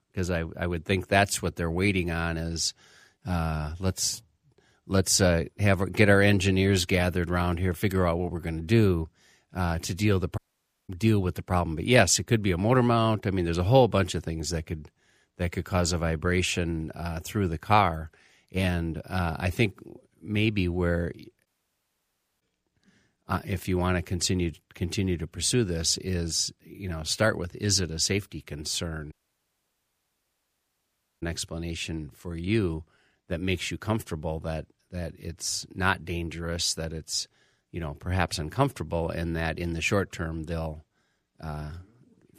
uh, I, I, would think that's what they're waiting on is uh, let's let's uh, have our, get our engineers gathered around here, figure out what we're going to do uh, to deal the problem, deal with the problem. But yes, it could be a motor mount. I mean, there's a whole bunch of things that could that could cause a vibration uh, through the car. And uh, I think maybe where Uh, if you want to continue continue to pursue this, is you know start with is it a safety concern? an explanation for you that makes you comfortable that that it's not dangerous, that it's you know perhaps uncomfortable, and that in the short term they'll uh,